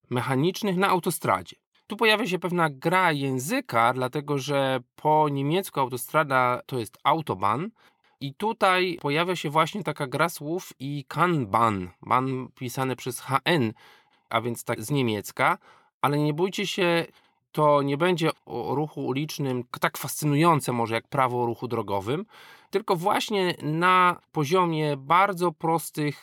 mechanicznych na autostradzie. Tu pojawia się pewna gra języka, dlatego że po niemiecku autostrada to jest Autoban. I tutaj pojawia się właśnie taka gra słów i Kanban, ban pisane przez HN a więc tak z Niemiecka, ale nie bójcie się, to nie będzie o ruchu ulicznym tak fascynujące może jak prawo o ruchu drogowym, tylko właśnie na poziomie bardzo prostych